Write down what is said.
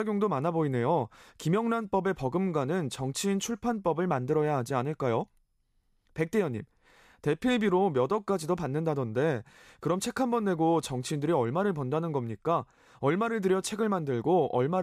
많아 보이네요. 김영란 법의 버금가는 정치인 출판법을 만들어야 하지 않을까요? 백대현님, 대필비로 몇 억까지도 받는다던데 그럼 책 한번 내고 정치인들이 얼마를 번다는 겁니까? 얼마를 들여 책을 만들고